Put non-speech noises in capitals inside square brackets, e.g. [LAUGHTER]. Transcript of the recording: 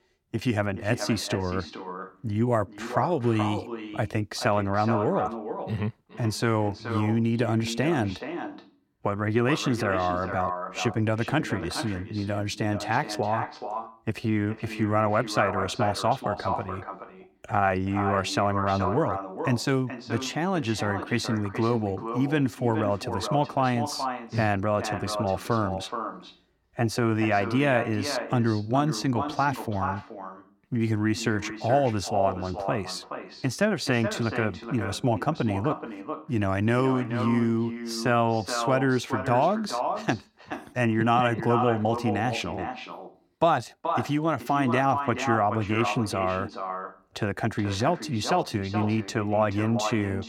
if you have an Etsy store, you are probably, I think, selling around the world, mm-hmm. and so you need to understand what regulations there are about shipping to other countries. You need to understand tax law. If you if you run a website or a small software company, uh, you are selling around the world. And so the challenges are increasingly global, even for relatively small clients mm-hmm. and relatively small firms. And so the idea is under one single platform, you can research all of this law in one place. Instead of saying to like a you know a small company, look, you know, I know you sell sweaters for dogs [LAUGHS] and you're not [LAUGHS] a global multinational. But if you want to find out what your obligations are, to the country you sell to, you need to log into,